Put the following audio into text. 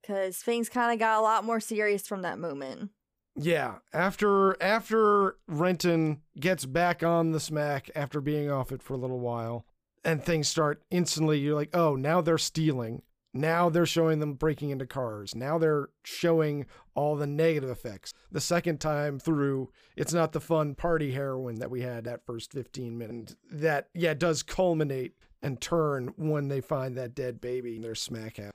things kind of got a lot more serious from that moment. Yeah. After after Renton gets back on the smack after being off it for a little while and things start instantly you're like, oh, now they're stealing. Now they're showing them breaking into cars. Now they're showing all the negative effects. The second time through, it's not the fun party heroin that we had that first fifteen minutes that yeah, does culminate and turn when they find that dead baby in their smack